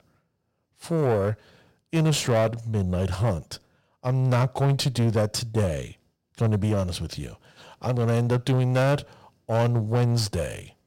for Inastrad Midnight Hunt. I'm not going to do that today. going to be honest with you. I'm going to end up doing that on Wednesday,